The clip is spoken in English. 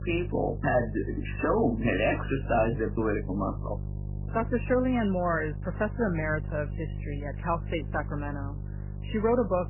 people had shown, had exercised their political muscle. Dr. Shirley Ann Moore is Professor Emerita of History at Cal State Sacramento. She wrote a